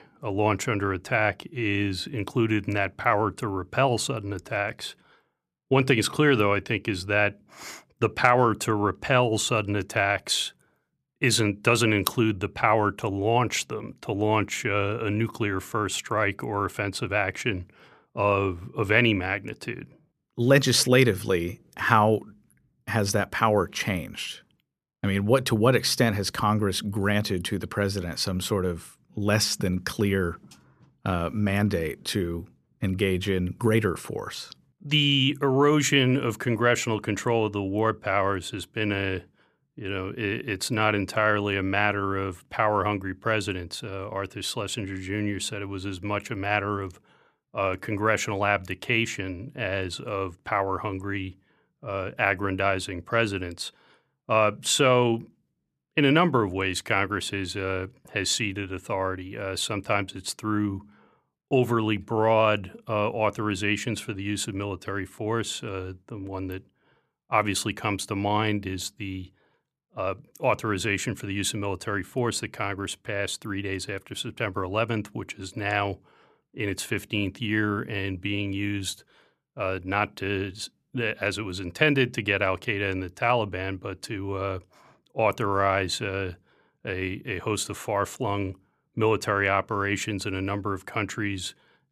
a launch under attack is included in that power to repel sudden attacks. One thing is clear though, I think, is that the power to repel sudden attacks isn't, doesn't include the power to launch them, to launch a, a nuclear first strike or offensive action of of any magnitude. Legislatively, how has that power changed? I mean what to what extent has Congress granted to the President some sort of less than clear uh, mandate to engage in greater force? The erosion of congressional control of the war powers has been a you know it, it's not entirely a matter of power hungry presidents. Uh, Arthur schlesinger Jr. said it was as much a matter of uh, congressional abdication as of power-hungry, uh, aggrandizing presidents. Uh, so, in a number of ways, Congress has uh, has ceded authority. Uh, sometimes it's through overly broad uh, authorizations for the use of military force. Uh, the one that obviously comes to mind is the uh, authorization for the use of military force that Congress passed three days after September 11th, which is now. In its fifteenth year, and being used uh, not to – as it was intended to get Al Qaeda and the Taliban, but to uh, authorize uh, a, a host of far-flung military operations in a number of countries